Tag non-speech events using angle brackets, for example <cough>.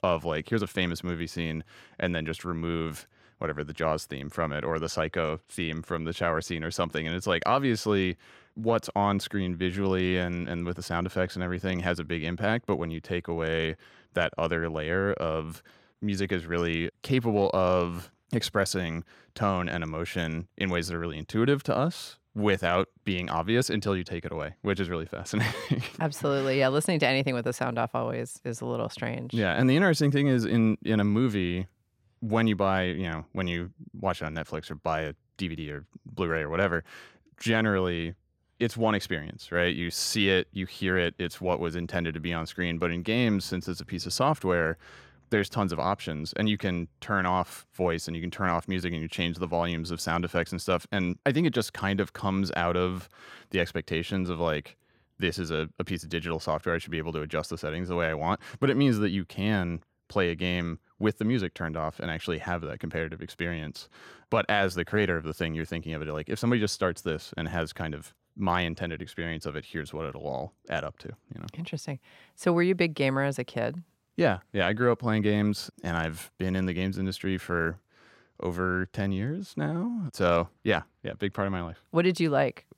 of like here's a famous movie scene and then just remove whatever the jaws theme from it or the psycho theme from the shower scene or something and it's like obviously what's on screen visually and, and with the sound effects and everything has a big impact but when you take away that other layer of Music is really capable of expressing tone and emotion in ways that are really intuitive to us without being obvious until you take it away, which is really fascinating. <laughs> Absolutely. Yeah. Listening to anything with the sound off always is a little strange. Yeah. And the interesting thing is in, in a movie, when you buy, you know, when you watch it on Netflix or buy a DVD or Blu ray or whatever, generally it's one experience, right? You see it, you hear it, it's what was intended to be on screen. But in games, since it's a piece of software, there's tons of options and you can turn off voice and you can turn off music and you change the volumes of sound effects and stuff and i think it just kind of comes out of the expectations of like this is a, a piece of digital software i should be able to adjust the settings the way i want but it means that you can play a game with the music turned off and actually have that comparative experience but as the creator of the thing you're thinking of it like if somebody just starts this and has kind of my intended experience of it here's what it'll all add up to you know interesting so were you a big gamer as a kid yeah, yeah, I grew up playing games and I've been in the games industry for over 10 years now. So, yeah, yeah, big part of my life. What did you like?